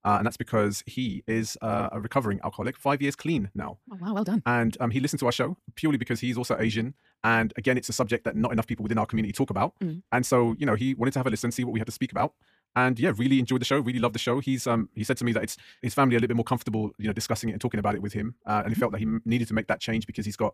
Uh, and that's because he is uh, a recovering alcoholic, five years clean now. Oh, wow. Well done. And um, he listened to our show purely because he's also Asian and again it's a subject that not enough people within our community talk about mm. and so you know he wanted to have a listen see what we had to speak about and yeah really enjoyed the show really loved the show he's um, he said to me that it's his family a little bit more comfortable you know discussing it and talking about it with him uh, and mm-hmm. he felt that he m- needed to make that change because he's got